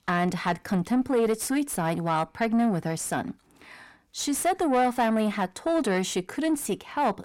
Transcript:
and had contemplated suicide while pregnant with her son. She said the royal family had told her she couldn't seek help